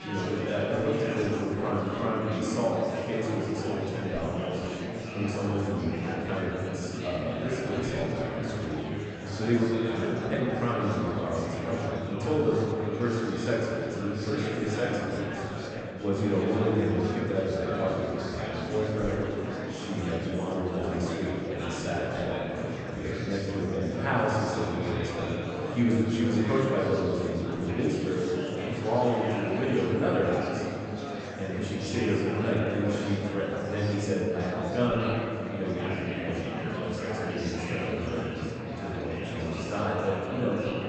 you know, the, I, I looked at the, the crime. The crime, the assault case was he stole $10 from someone who he kind of uh, physically assaulted on the street. So they were kind of petty crimes in the parlance of Baltimore until the first-degree sex offense. I mean, the first-degree sex offense was you know a woman had been kicked out of her apartment by her boyfriend she had wandered down the street and sat at on you know next to an abandoned house he said do you want to spend he was she was approached by Billingsley who convinced her to crawl in through the window of another house and she could stay there for the night then she threatened then he said i have a gun you know you have to perform oral sex on me and strangle her to the point that she almost died but you know